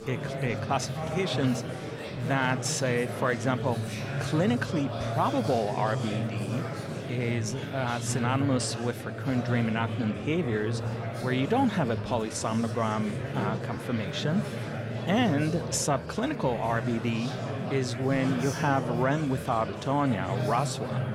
that say for example clinically probable rbd is uh, synonymous with recurrent dream enactment behaviors where you don't have a polysomnogram uh, mm. confirmation and subclinical rbd is when you have rem without atonia or raswa